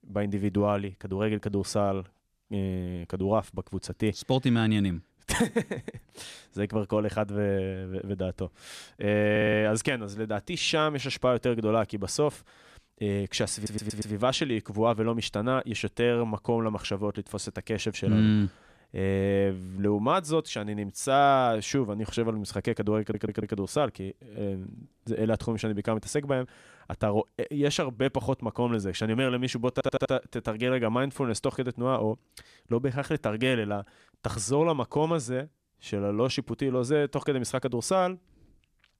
באינדיבידואלי, כדורגל, כדורסל, כדורעף בקבוצתי. ספורטים מעניינים. זה כבר כל אחד ו... ו... ודעתו. אז כן, אז לדעתי שם יש השפעה יותר גדולה, כי בסוף, כשהסביבה שלי היא קבועה ולא משתנה, יש יותר מקום למחשבות לתפוס את הקשב שלנו. Mm. Uh, לעומת זאת, כשאני נמצא, שוב, אני חושב על משחקי כדורי כדורסל, כי uh, אלה התחומים שאני בעיקר מתעסק בהם, אתה רוא- יש הרבה פחות מקום לזה. כשאני אומר למישהו, בוא ת- תתרגל רגע מיינדפולנס תוך כדי תנועה, או לא בהכרח לתרגל, אלא תחזור למקום הזה של הלא שיפוטי, לא זה, תוך כדי משחק כדורסל,